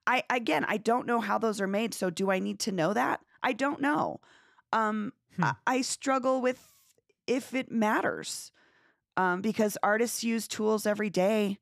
I again, I don't know how those are made. So, do I need to know that? I don't know. Um, hmm. I, I struggle with if it matters um, because artists use tools every day